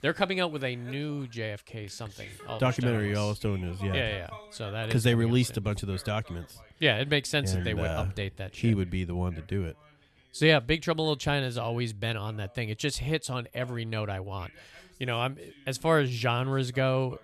they're coming out with a new JFK something Alder documentary. Allston is yeah, yeah, yeah. So that because they released a simple. bunch of those documents. Yeah, it makes sense and, that they would uh, update that. Shit. He would be the one to do it. So yeah, Big Trouble Little China has always been on that thing. It just hits on every note I want. You know, I'm as far as genres go,